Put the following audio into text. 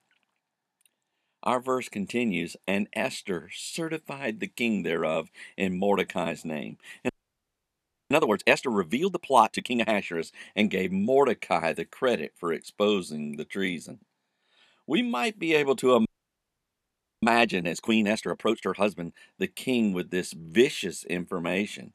Our verse continues, and Esther certified the king thereof in Mordecai's name. In other words, Esther revealed the plot to King Ahasuerus and gave Mordecai the credit for exposing the treason. We might be able to imagine as Queen Esther approached her husband, the king, with this vicious information.